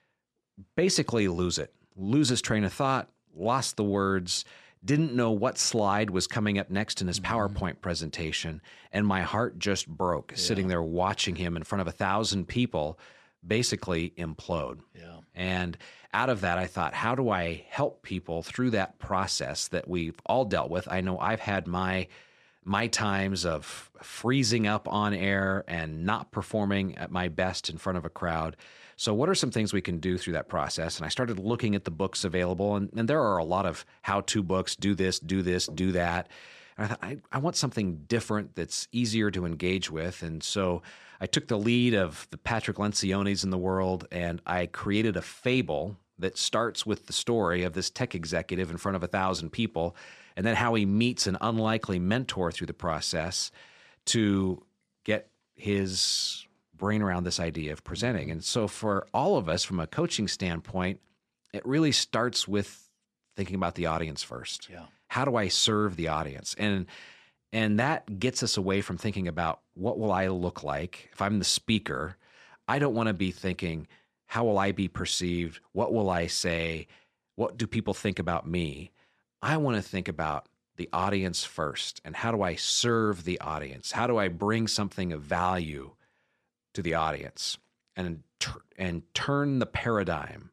basically lose it, lose his train of thought, lost the words, didn't know what slide was coming up next in his mm-hmm. PowerPoint presentation. And my heart just broke yeah. sitting there watching him in front of a thousand people basically implode. Yeah. And out of that, I thought, how do I help people through that process that we've all dealt with? I know I've had my. My times of freezing up on air and not performing at my best in front of a crowd. So, what are some things we can do through that process? And I started looking at the books available, and, and there are a lot of how-to books: do this, do this, do that. And I thought I, I want something different that's easier to engage with. And so, I took the lead of the Patrick Lencioni's in the world, and I created a fable that starts with the story of this tech executive in front of a thousand people. And then, how he meets an unlikely mentor through the process to get his brain around this idea of presenting. And so, for all of us from a coaching standpoint, it really starts with thinking about the audience first. Yeah. How do I serve the audience? And, and that gets us away from thinking about what will I look like? If I'm the speaker, I don't want to be thinking, how will I be perceived? What will I say? What do people think about me? I want to think about the audience first, and how do I serve the audience? How do I bring something of value to the audience? And and turn the paradigm